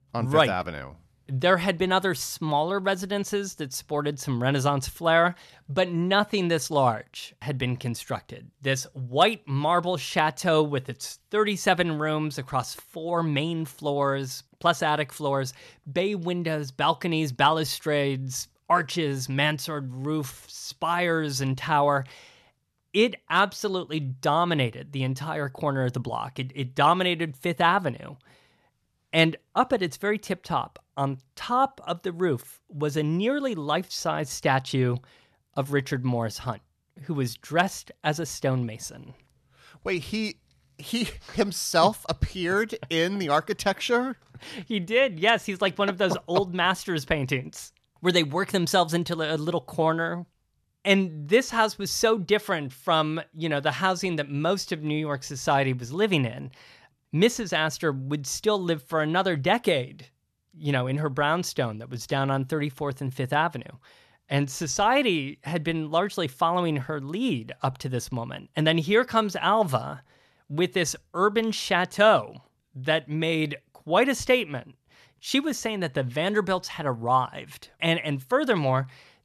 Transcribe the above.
on 5th right. Avenue. There had been other smaller residences that sported some Renaissance flair, but nothing this large had been constructed. This white marble chateau with its 37 rooms across four main floors plus attic floors, bay windows, balconies, balustrades, Arches, mansard roof, spires, and tower—it absolutely dominated the entire corner of the block. It, it dominated Fifth Avenue, and up at its very tip top, on top of the roof, was a nearly life-size statue of Richard Morris Hunt, who was dressed as a stonemason. Wait, he—he he himself appeared in the architecture? He did. Yes, he's like one of those old masters paintings where they work themselves into a little corner and this house was so different from, you know, the housing that most of New York society was living in. Mrs. Astor would still live for another decade, you know, in her brownstone that was down on 34th and 5th Avenue. And society had been largely following her lead up to this moment. And then here comes Alva with this urban chateau that made quite a statement. She was saying that the Vanderbilts had arrived. And, and furthermore,